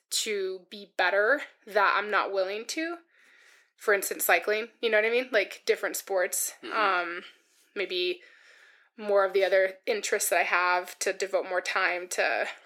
to be better that I'm not willing to. For instance, cycling, you know what I mean? Like different sports, mm-hmm. um, maybe more of the other interests that I have to devote more time to